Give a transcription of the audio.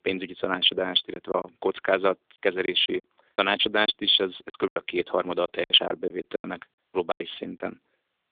pénzügyi tanácsadást, illetve a kockázatkezelési tanácsadást is, ez, ez körülbelül a kétharmada a teljes árbevételnek globális szinten.